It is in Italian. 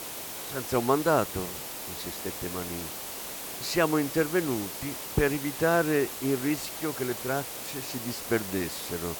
Senza un mandato, insistette Manin. Siamo intervenuti per evitare il rischio che le tracce si disperdessero,